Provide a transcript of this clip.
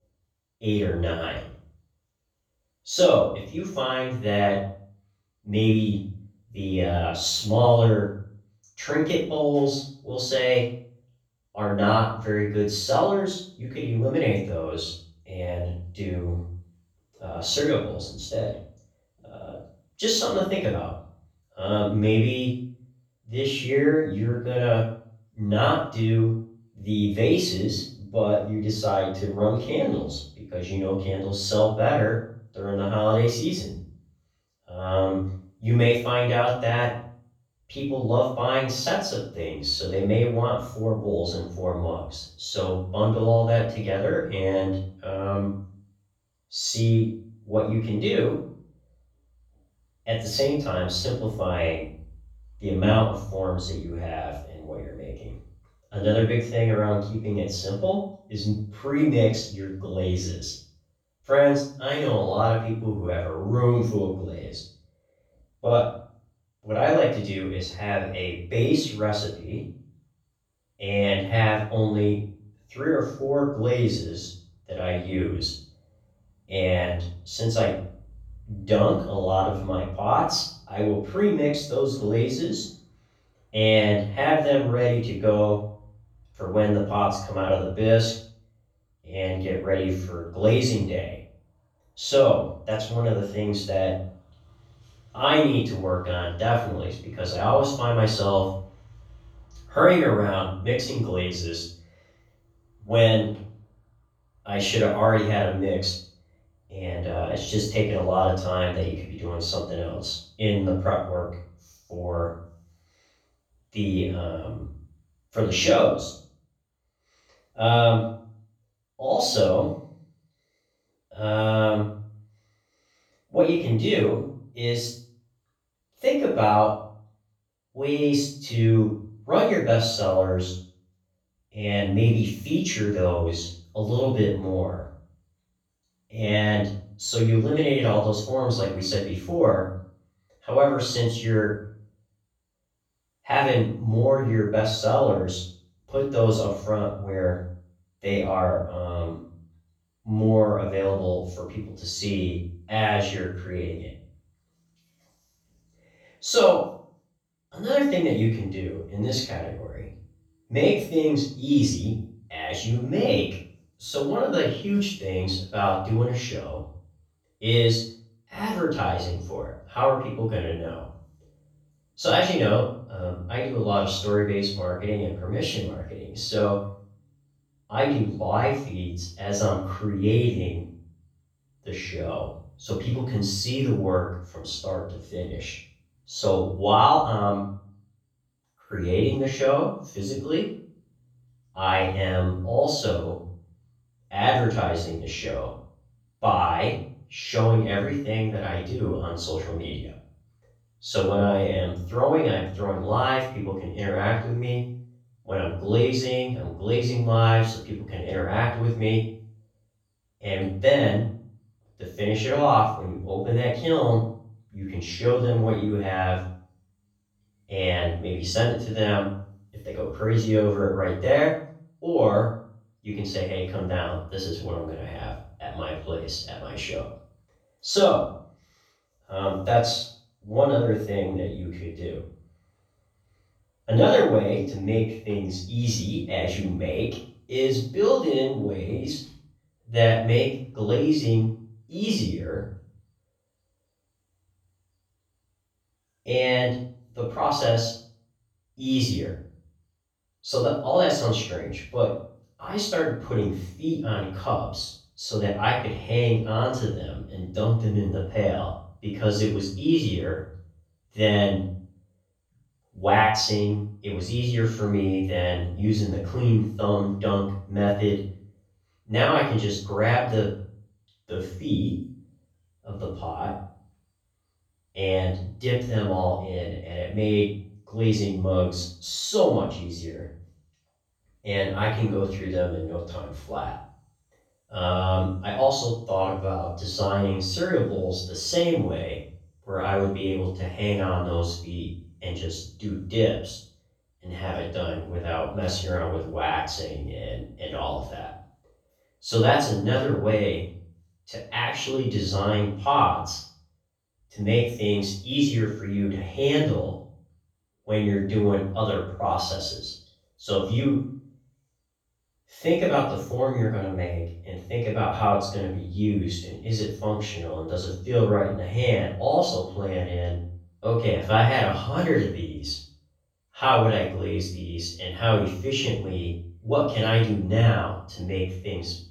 or nine so, if you find that maybe the uh, smaller trinket bowls, we'll say, are not very good sellers, you could eliminate those and do uh, cereal bowls instead. Uh, just something to think about. Uh, maybe this year you're going to not do the vases, but you decide to run candles because you know candles sell better. During the holiday season, um, you may find out that people love buying sets of things, so they may want four bowls and four mugs. So, bundle all that together and um, see what you can do at the same time, simplifying the amount of forms that you have and what you're making. Another big thing around keeping it simple is pre mix your glazes. Friends, I know a lot of people who have a room full of glaze. But what I like to do is have a base recipe and have only three or four glazes that I use. And since I dunk a lot of my pots, I will pre mix those glazes and have them ready to go for when the pots come out of the bisque. And get ready for glazing day. So that's one of the things that I need to work on definitely, because I always find myself hurrying around mixing glazes when I should have already had them mixed, and uh, it's just taking a lot of time that you could be doing something else in the prep work for the um, for the shows. Um also um, what you can do is think about ways to run your best sellers and maybe feature those a little bit more and so you eliminated all those forms like we said before however since you're having more your best sellers put those up front where they are um, more available for people to see as you're creating it so another thing that you can do in this category make things easy as you make so one of the huge things about doing a show is advertising for it how are people going to know so as you know um, i do a lot of story-based marketing and permission marketing so I do live feeds as I'm creating the show so people can see the work from start to finish. So while I'm creating the show physically, I am also advertising the show by showing everything that I do on social media. So when I am throwing, I'm throwing live, people can interact with me. When I'm glazing, I'm glazing live so people can interact with me. And then to finish it off, when you open that kiln, you can show them what you have and maybe send it to them if they go crazy over it right there. Or you can say, hey, come down. This is what I'm going to have at my place, at my show. So um, that's one other thing that you could do. Another way to make things easy as you make is build in ways that make glazing easier and the process easier. So that all that sounds strange, but I started putting feet on cups so that I could hang onto them and dunk them in the pail because it was easier than Waxing it was easier for me than using the clean thumb dunk method. Now I can just grab the the feet of the pot and dip them all in, and it made glazing mugs so much easier. And I can go through them in no time flat. Um, I also thought about designing cereal bowls the same way, where I would be able to hang on those feet and just do dips and have it done without messing around with waxing and, and all of that so that's another way to actually design pots to make things easier for you to handle when you're doing other processes so if you think about the form you're going to make and think about how it's going to be used and is it functional and does it feel right in the hand also plan in Okay, if I had 100 of these, how would I glaze these and how efficiently? What can I do now to make things